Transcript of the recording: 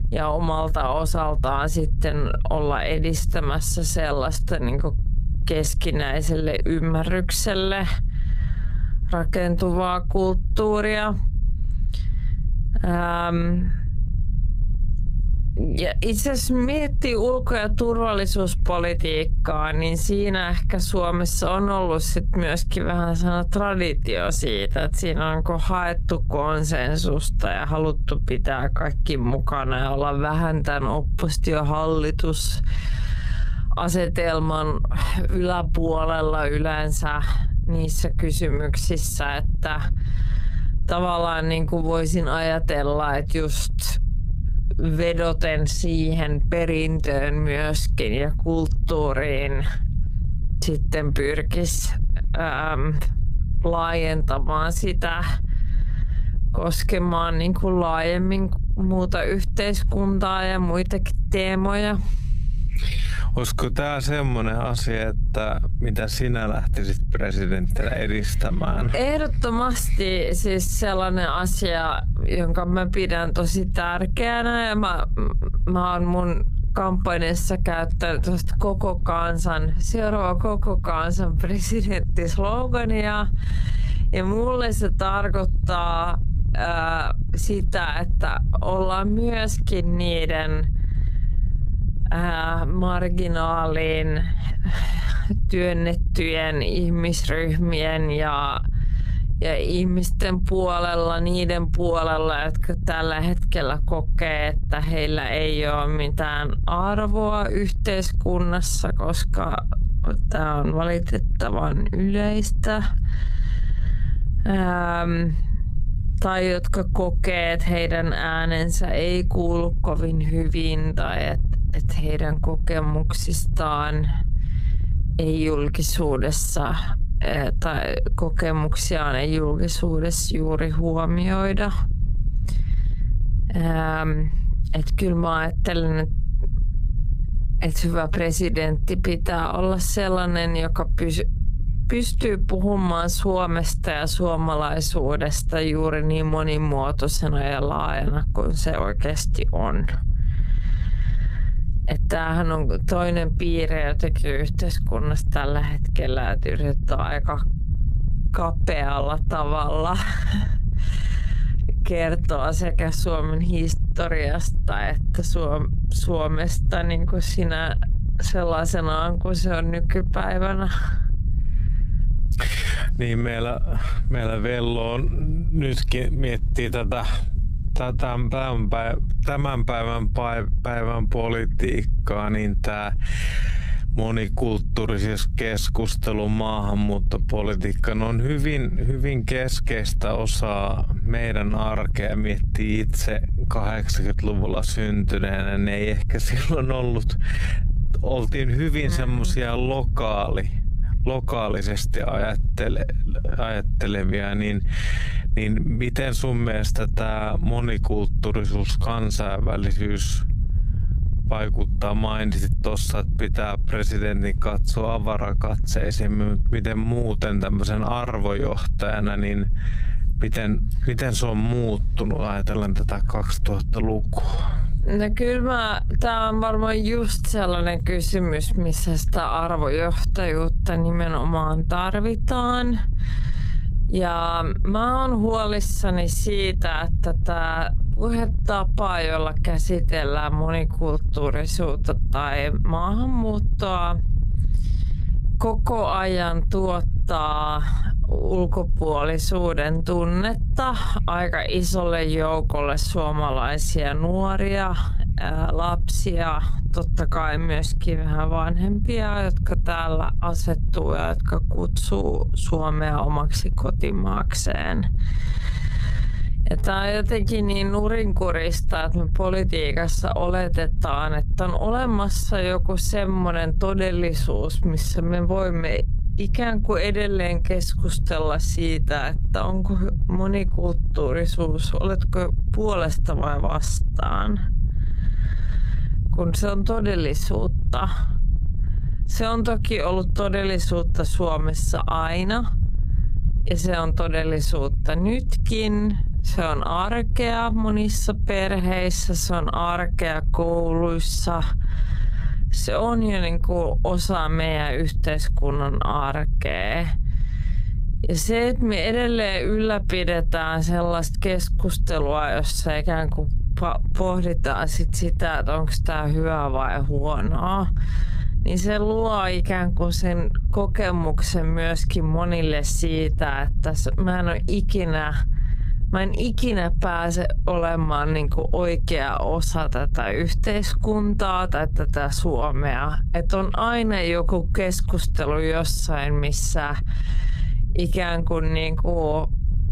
ja omalta osaltaan sitten olla edistämässä sellaista niinku keskinäiselle ymmärrykselle rakentuvaa kulttuuria. Ähm, itse asiassa miettii ulko- ja turvallisuuspolitiikkaa, niin siinä ehkä Suomessa on ollut sitten myöskin vähän sana traditio siitä, että siinä on haettu konsensusta ja haluttu pitää kaikki mukana ja olla vähän tämän oppostiohallitusasetelman yläpuolella yleensä niissä kysymyksissä, että tavallaan niin kuin voisin ajatella, että just vedoten siihen perintöön myöskin ja kulttuuriin sitten pyrkisi ää, laajentamaan sitä koskemaan niin kuin laajemmin muuta yhteiskuntaa ja muitakin teemoja. Olisiko tämä semmoinen asia, että mitä sinä lähtisit presidenttinä edistämään? Ehdottomasti siis sellainen asia, jonka mä pidän tosi tärkeänä ja mä, mä oon mun kampanjassa käyttänyt tuosta koko kansan, seuraava koko kansan presidenttislogania ja mulle se tarkoittaa ää, sitä, että ollaan myöskin niiden ää, marginaaliin työnnettyjen ihmisryhmien ja ja ihmisten puolella, niiden puolella, jotka tällä hetkellä kokee, että heillä ei ole mitään arvoa yhteiskunnassa, koska tämä on valitettavan yleistä, ähm, tai jotka kokee, että heidän äänensä ei kuulu kovin hyvin, tai että, että heidän kokemuksistaan ei julkisuudessa, äh, tai kokemuksiaan ei julkisuudessa juuri huomioida. Ähm, että kyllä mä ajattelen, että hyvä presidentti pitää olla sellainen, joka pysyy, pystyy puhumaan Suomesta ja suomalaisuudesta juuri niin monimuotoisena ja laajana kuin se oikeasti on. Että tämähän on toinen piirre jotenkin yhteiskunnassa tällä hetkellä, että yritetään aika kapealla tavalla kertoa sekä Suomen historiasta että Suomesta niin kuin sinä sellaisenaan kuin se on nykypäivänä. Niin meillä, meillä Vello on, nytkin miettii tätä, tämän päivän, päivän, päivän politiikkaa, niin tämä monikulttuurisessa keskustelu, maahanmuuttopolitiikka, ne on hyvin, hyvin, keskeistä osaa meidän arkea, miettii itse 80-luvulla syntyneenä, ne ei ehkä silloin ollut, oltiin hyvin mm. Lokaali, lokaalisesti ajattele, ajattelevia, niin, niin miten sun mielestä tämä monikulttuurisuus, kansainvälisyys, vaikuttaa, mainitsit tuossa, että pitää presidentin katsoa avarakatseisiin, mutta miten muuten tämmöisen arvojohtajana, niin miten, miten se on muuttunut, ajatellen tätä 2000-lukua? No, kyllä tämä on varmaan just sellainen kysymys, missä sitä arvojohtajuutta nimenomaan tarvitaan. Ja mä oon huolissani siitä, että tämä puhetapa, jolla käsitellään monikulttuurisuutta tai maahanmuuttoa, Koko ajan tuottaa ulkopuolisuuden tunnetta aika isolle joukolle suomalaisia nuoria, lapsia, totta kai myöskin vähän vanhempia, jotka täällä asettuu ja jotka kutsuu Suomea omaksi kotimaakseen. Ja tämä on jotenkin niin nurinkurista, että me politiikassa oletetaan, että on olemassa joku semmoinen todellisuus, missä me voimme ikään kuin edelleen keskustella siitä, että onko monikulttuurisuus, oletko puolesta vai vastaan, kun se on todellisuutta. Se on toki ollut todellisuutta Suomessa aina. Ja se on todellisuutta nytkin. Se on arkea monissa perheissä, se on arkea kouluissa. Se on jo niin kuin osa meidän yhteiskunnan arkea. Ja se, että me edelleen ylläpidetään sellaista keskustelua, jossa ikään kuin pohditaan sitä, että onko tämä hyvä vai huonoa, niin se luo ikään kuin sen kokemuksen myöskin monille siitä, että mä en, ikinä, mä en ikinä pääse olemaan niin kuin oikea osa tätä yhteiskuntaa tai tätä Suomea. Että on aina joku keskustelu jossain, missä ikään kuin niin kuin